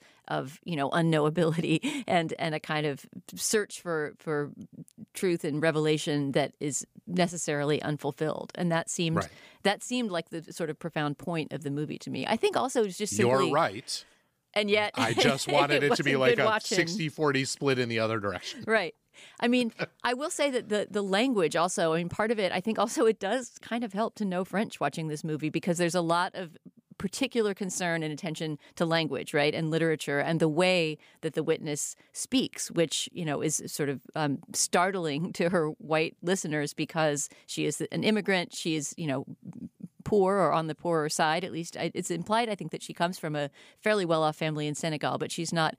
of you know unknowability and and a kind of search for for truth and revelation that is necessarily unfulfilled. And that seemed right. that seemed like the sort of profound point of the movie to me. I think also it was just. Recently. You're right. And yet, I just wanted it, it to be like a watching. 60 40 split in the other direction. Right. I mean, I will say that the, the language also, I mean, part of it, I think also it does kind of help to know French watching this movie because there's a lot of particular concern and attention to language, right? And literature and the way that the witness speaks, which, you know, is sort of um, startling to her white listeners because she is an immigrant. She is, you know, or on the poorer side, at least. It's implied, I think, that she comes from a fairly well off family in Senegal, but she's not